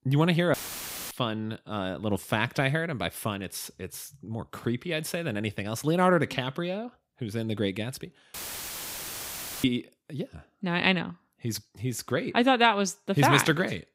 You want to hear fun uh, little fact? I heard, and by fun, it's it's more creepy, I'd say, than anything else. Leonardo DiCaprio, who's in the Great Gatsby. yeah, no, I know he's, he's great. I thought that was the he's fact. Mr. Great.